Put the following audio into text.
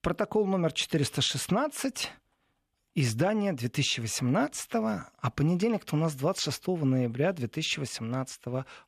протокол номер 416, издание 2018. А понедельник-то у нас 26 ноября